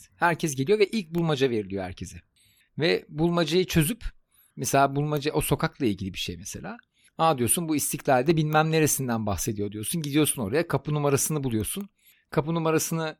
herkes geliyor ve ilk bulmaca veriliyor herkese ve bulmacayı çözüp Mesela bulmaca o sokakla ilgili bir şey mesela a diyorsun bu istiklalde bilmem neresinden bahsediyor diyorsun gidiyorsun oraya kapı numarasını buluyorsun kapı numarasını